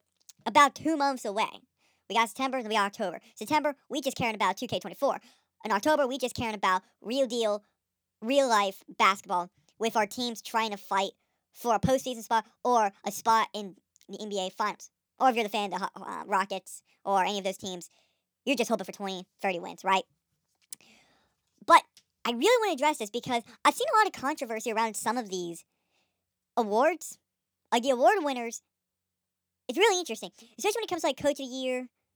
about 2 months away. We got September and we got October. September, we just caring about 2K24. In October, we just caring about real deal real life basketball with our teams trying to fight for a postseason spot or a spot in the NBA finals. Or if you're the fan of the uh, Rockets or any of those teams, you're just hoping for 20, 30 wins, right? But I really want to address this because I've seen a lot of controversy around some of these awards. Like the award winners. It's really interesting, especially when it comes to like coach of the year,